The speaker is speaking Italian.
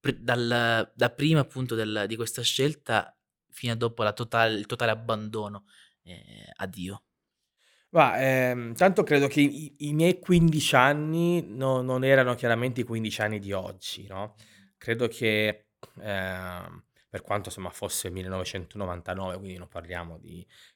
Pr- dal, da prima appunto del, di questa scelta fino a dopo la total, il totale abbandono eh, a Dio? Ehm, tanto credo che i, i miei 15 anni non, non erano chiaramente i 15 anni di oggi. No? Credo che... Ehm, per quanto insomma fosse il 1999, quindi non parliamo di